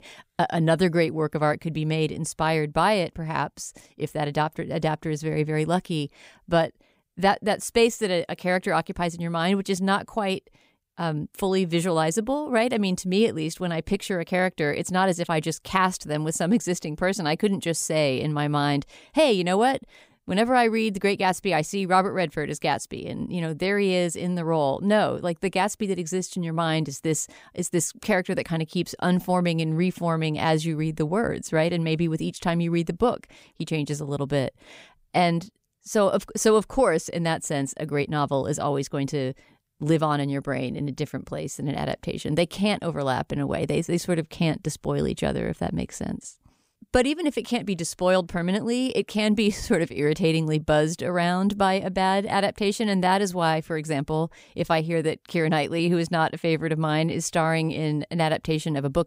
a- another great work of art could be made inspired by it, perhaps if that adapter adapter is very very lucky. But that that space that a, a character occupies in your mind, which is not quite um, fully visualizable, right? I mean, to me at least, when I picture a character, it's not as if I just cast them with some existing person. I couldn't just say in my mind, "Hey, you know what." Whenever I read The Great Gatsby, I see Robert Redford as Gatsby and, you know, there he is in the role. No, like the Gatsby that exists in your mind is this is this character that kind of keeps unforming and reforming as you read the words. Right. And maybe with each time you read the book, he changes a little bit. And so. Of, so, of course, in that sense, a great novel is always going to live on in your brain in a different place than an adaptation. They can't overlap in a way. They, they sort of can't despoil each other, if that makes sense. But even if it can't be despoiled permanently, it can be sort of irritatingly buzzed around by a bad adaptation. And that is why, for example, if I hear that Kira Knightley, who is not a favorite of mine, is starring in an adaptation of a